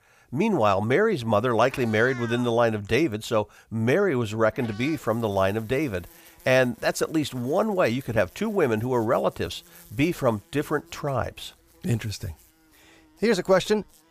Meanwhile, Mary's mother likely married within the line of David, so Mary was reckoned to be from the line of David. And that's at least one way you could have two women who are relatives be from different tribes. Interesting. Here's a question.